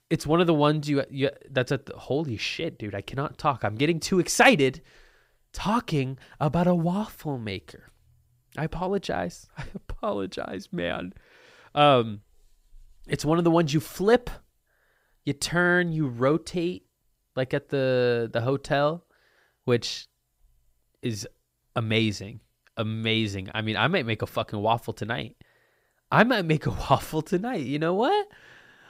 It's one of the ones you, you that's a holy shit dude I cannot talk. I'm getting too excited talking about a waffle maker. I apologize. I apologize, man. Um, it's one of the ones you flip you turn, you rotate like at the the hotel which is amazing amazing. I mean I might make a fucking waffle tonight. I might make a waffle tonight, you know what?